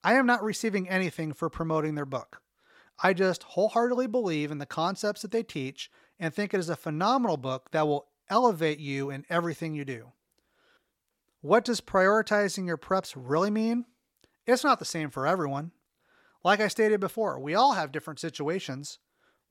I am not receiving anything for promoting their book. I just wholeheartedly believe in the concepts that they teach and think it is a phenomenal book that will elevate you in everything you do. What does prioritizing your preps really mean? It's not the same for everyone. Like I stated before, we all have different situations.